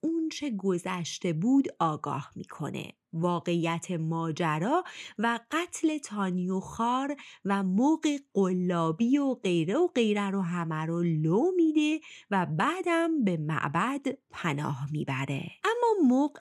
اون چه گذشته بود آگاه میکنه واقعیت ماجرا و قتل تانی و خار و موق قلابی و غیره و غیره رو همه رو لو میده و بعدم به معبد پناه میبره اما موق